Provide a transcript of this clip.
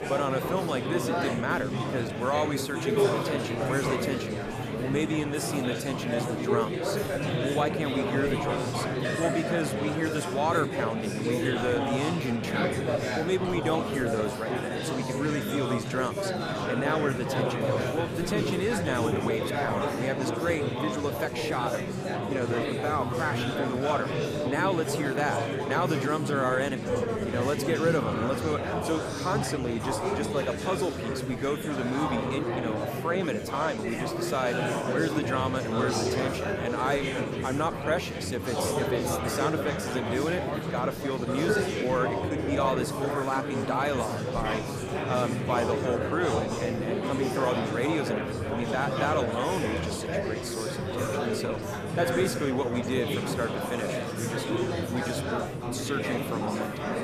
but on a film like this it didn't matter because we're always searching for the tension where's the tension well, maybe in this scene, the tension is the drums. Well, why can't we hear the drums? Well, because we hear this water pounding and we hear the, the engine churning. Well, maybe we don't hear those right then. So we could really feel these drums. And now where the tension going? Well, the tension is now in the waves pounding. We have this great visual effect shot of, you know, the, the bow crashing through the water. Now let's hear that. Now the drums are our enemy. You know, let's get rid of them and let's move on. So constantly just just like a puzzle piece, we go through the movie in, you know, a frame at a time and we just decide where's the drama and where's the tension. And I I'm not precious. If it's if it's the sound effects isn't doing it, we gotta feel the music. Or it could be all this overlapping dialogue by um by the whole crew and, and and coming through all these radios and everything. I mean that that alone was just such a great source of tension. So that's basically what we did from start to finish, is we just we just were searching for momentum.